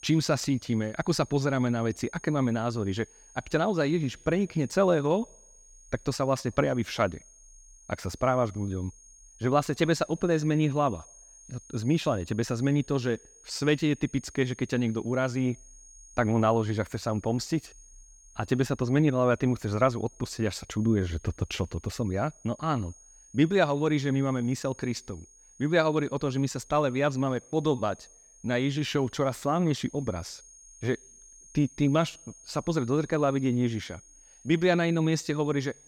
čím sa cítime, ako sa pozeráme na veci, aké máme názory. Že ak ťa naozaj Ježiš prenikne celého, tak to sa vlastne prejaví všade. Ak sa správaš k ľuďom, že vlastne tebe sa úplne zmení hlava zmýšľanie. Tebe sa zmení to, že v svete je typické, že keď ťa niekto urazí, tak mu naložíš a chceš sa mu pomstiť. A tebe sa to zmení, ale ja, ty mu chceš zrazu odpustiť, až sa čuduješ, že toto čo, toto som ja? No áno. Biblia hovorí, že my máme mysel Kristovu. Biblia hovorí o tom, že my sa stále viac máme podobať na Ježišov čoraz slávnejší obraz. Že ty, ty máš sa pozrieť do zrkadla a vidieť Ježiša. Biblia na inom mieste hovorí, že